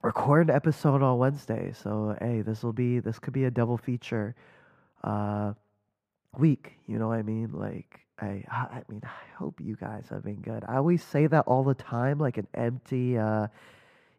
record an episode on Wednesday. So, hey, this will be this could be a double feature uh week, you know what I mean? Like, I, I mean, I hope you guys have been good. I always say that all the time, like an empty uh